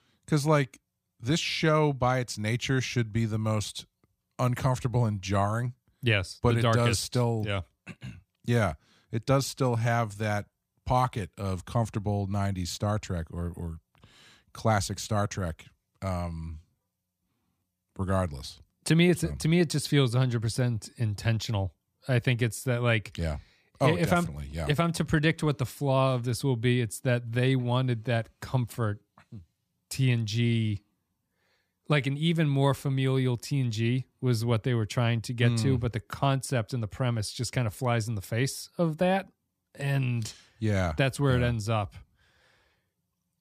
Cuz like this show by its nature should be the most uncomfortable and jarring. Yes, but the it darkest. does still Yeah. yeah, it does still have that pocket of comfortable 90s Star Trek or or classic Star Trek um regardless. To me it's so. to me it just feels 100% intentional. I think it's that like Yeah. Oh, if, definitely, I'm, yeah. if I'm to predict what the flaw of this will be, it's that they wanted that comfort TNG, like an even more familial TNG was what they were trying to get mm. to. But the concept and the premise just kind of flies in the face of that. And yeah, that's where yeah. it ends up.